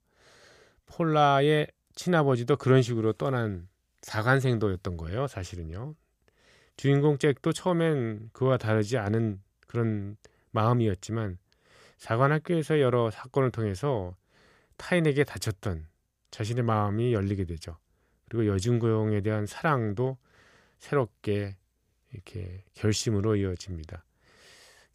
폴라의 친아버지도 그런 식으로 떠난 사관생도였던 거예요, 사실은요. 주인공 잭도 처음엔 그와 다르지 않은 그런 마음이었지만 사관학교에서 여러 사건을 통해서 타인에게 다쳤던. 자신의 마음이 열리게 되죠. 그리고 여진구용에 대한 사랑도 새롭게 이렇게 결심으로 이어집니다.